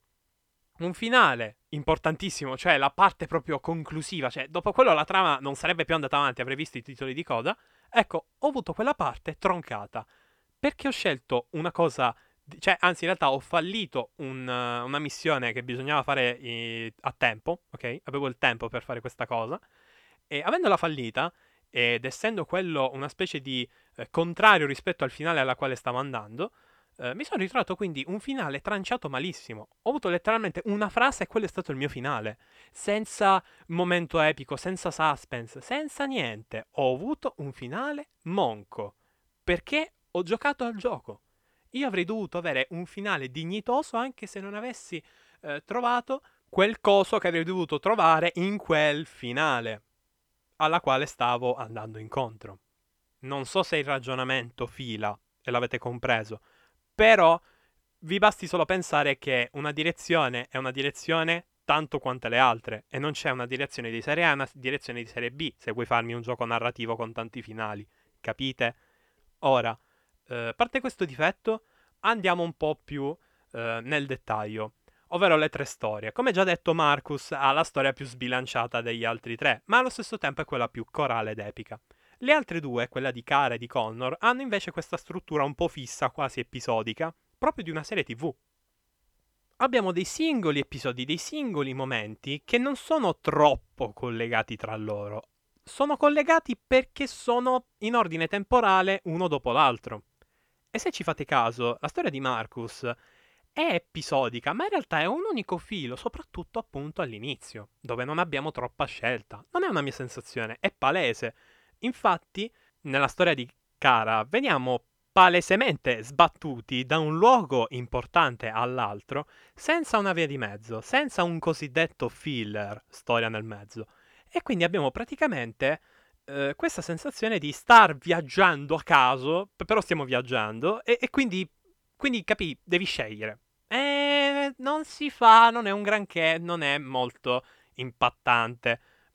un finale importantissimo cioè la parte proprio conclusiva cioè dopo quello la trama non sarebbe più andata avanti avrei visto i titoli di coda ecco ho avuto quella parte troncata perché ho scelto una cosa cioè anzi in realtà ho fallito un, una missione che bisognava fare eh, a tempo ok avevo il tempo per fare questa cosa e avendola fallita ed essendo quello una specie di eh, contrario rispetto al finale alla quale stavo andando, eh, mi sono ritrovato quindi un finale tranciato malissimo. Ho avuto letteralmente una frase e quello è stato il mio finale, senza momento epico, senza suspense, senza niente. Ho avuto un finale monco, perché ho giocato al gioco. Io avrei dovuto avere un finale dignitoso anche se non avessi eh, trovato quel coso che avrei dovuto trovare in quel finale. Alla quale stavo andando incontro. Non so se il ragionamento fila e l'avete compreso, però vi basti solo pensare che una direzione è una direzione tanto quanto le altre, e non c'è una direzione di serie A e una direzione di serie B se vuoi farmi un gioco narrativo con tanti finali, capite? Ora, a eh, parte questo difetto, andiamo un po' più eh, nel dettaglio. Ovvero le tre storie. Come già detto, Marcus ha la storia più sbilanciata degli altri tre, ma allo stesso tempo è quella più corale ed epica. Le altre due, quella di Cara e di Connor, hanno invece questa struttura un po' fissa, quasi episodica, proprio di una serie tv. Abbiamo dei singoli episodi, dei singoli momenti che non sono troppo collegati tra loro. Sono collegati perché sono in ordine temporale uno dopo l'altro. E se ci fate caso, la storia di Marcus. È episodica, ma in realtà è un unico filo Soprattutto appunto all'inizio Dove non abbiamo troppa scelta Non è una mia sensazione, è palese Infatti, nella storia di Kara Veniamo palesemente sbattuti Da un luogo importante all'altro Senza una via di mezzo Senza un cosiddetto filler Storia nel mezzo E quindi abbiamo praticamente eh, Questa sensazione di star viaggiando a caso Però stiamo viaggiando E, e quindi, quindi, capì, devi scegliere Non si fa, non è un granché, non è molto impattante.